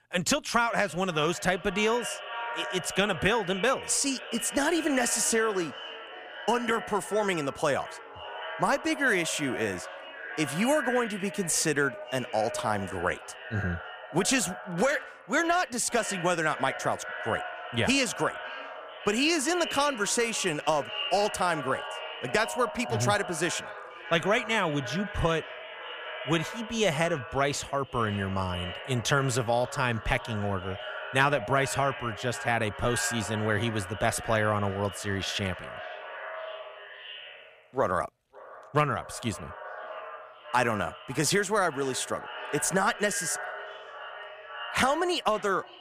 Until Trout has one of those type of deals, it's going to build and build. See, it's not even necessarily underperforming in the playoffs. My bigger issue is if you are going to be considered an all time great, mm-hmm. which is where we're not discussing whether or not Mike Trout's great, yeah. he is great but he is in the conversation of all-time greats like that's where people mm-hmm. try to position him like right now would you put would he be ahead of bryce harper in your mind in terms of all-time pecking order now that bryce harper just had a postseason where he was the best player on a world series champion runner-up runner-up excuse me i don't know because here's where i really struggle it's not necessary how many other